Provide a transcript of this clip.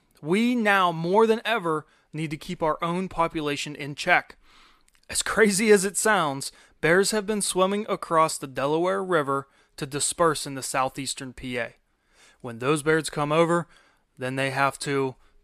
we now more than ever need to keep our own population in check. As crazy as it sounds, bears have been swimming across the Delaware River to disperse in the southeastern PA. When those bears come over, then they have to